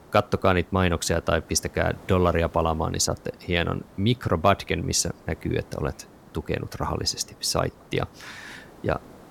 kattokaa niitä mainoksia tai pistäkää dollaria palamaan, niin saatte hienon mikrobatken, missä näkyy, että olet tukenut rahallisesti saittia. Ja,